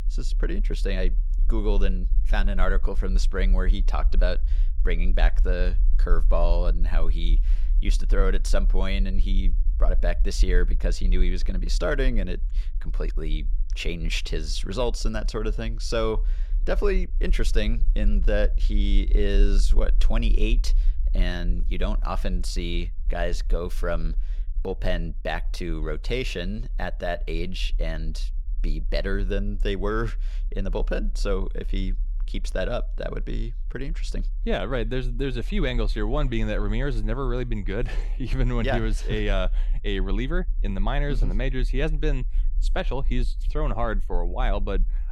this is pretty interesting i googled and found an article from the spring where he talked about bringing back the curveball and how he used to throw it at some point and he brought it back this year because he knew he was going to be starting and it completely changed his results and that sort of thing so definitely interesting in that he is what 28 and you don't often see guys go from bullpen back to rotation at that age and be better than they were in the bullpen so if he keeps that up that would be pretty interesting yeah right there's there's a few angles here one being that Ramirez has never really been good even when yeah. he was a uh, a reliever in the minors mm-hmm. and the majors he hasn't been special. He's thrown hard for a while, but